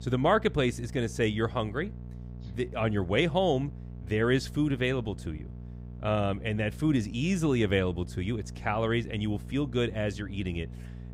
So the marketplace is going to say you're hungry. The, on your way home, there is food available to you. Um, and that food is easily available to you, it's calories, and you will feel good as you're eating it.